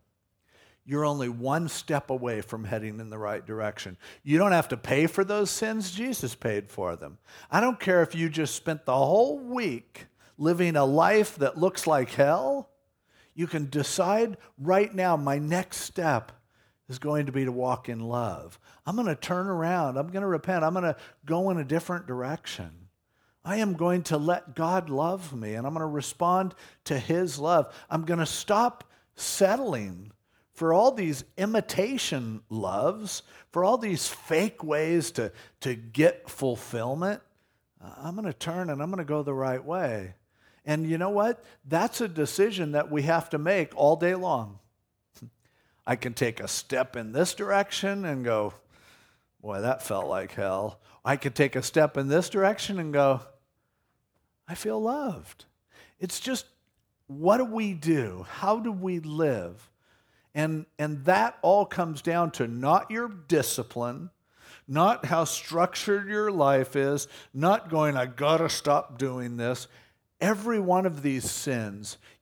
You're only one step away from heading in the right direction. You don't have to pay for those sins. Jesus paid for them. I don't care if you just spent the whole week living a life that looks like hell. You can decide right now, my next step is going to be to walk in love. I'm going to turn around. I'm going to repent. I'm going to go in a different direction. I am going to let God love me and I'm going to respond to His love. I'm going to stop settling. For all these imitation loves, for all these fake ways to, to get fulfillment, I'm gonna turn and I'm gonna go the right way. And you know what? That's a decision that we have to make all day long. I can take a step in this direction and go, Boy, that felt like hell. I could take a step in this direction and go, I feel loved. It's just, what do we do? How do we live? And, and that all comes down to not your discipline, not how structured your life is, not going, I gotta stop doing this. Every one of these sins